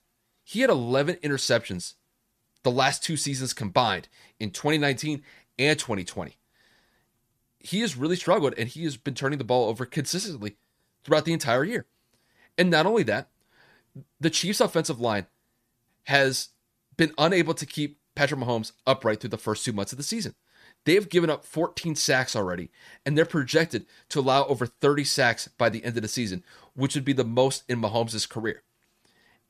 he had 11 interceptions the last two seasons combined in 2019 and 2020. He has really struggled and he has been turning the ball over consistently throughout the entire year. And not only that, the Chiefs offensive line has been unable to keep Patrick Mahomes upright through the first two months of the season. They've given up 14 sacks already, and they're projected to allow over 30 sacks by the end of the season, which would be the most in Mahomes' career.